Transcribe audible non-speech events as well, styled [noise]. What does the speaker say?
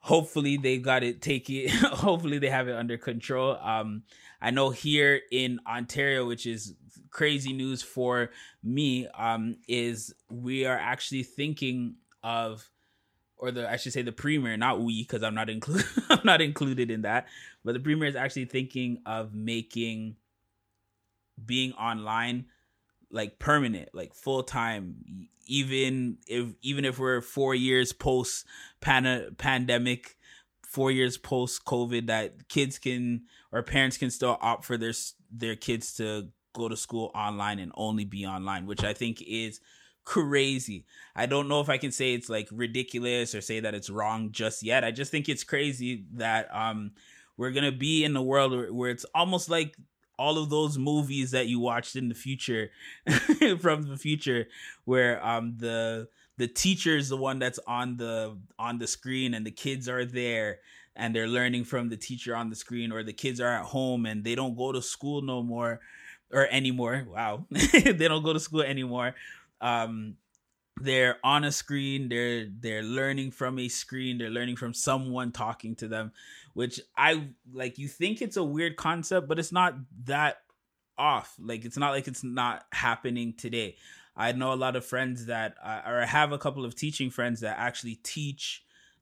Hopefully they got it. Take it. [laughs] Hopefully they have it under control. Um, I know here in Ontario, which is crazy news for me, um, is we are actually thinking of, or the I should say the premier, not we because I'm not included. [laughs] I'm not included in that, but the premier is actually thinking of making being online like permanent like full time even if even if we're 4 years post pandemic 4 years post covid that kids can or parents can still opt for their their kids to go to school online and only be online which i think is crazy i don't know if i can say it's like ridiculous or say that it's wrong just yet i just think it's crazy that um we're going to be in a world where, where it's almost like all of those movies that you watched in the future [laughs] from the future where um the the teacher is the one that's on the on the screen and the kids are there and they're learning from the teacher on the screen or the kids are at home and they don't go to school no more or anymore wow [laughs] they don't go to school anymore um they're on a screen they're they're learning from a screen they're learning from someone talking to them which I like. You think it's a weird concept, but it's not that off. Like, it's not like it's not happening today. I know a lot of friends that, or I have a couple of teaching friends that actually teach.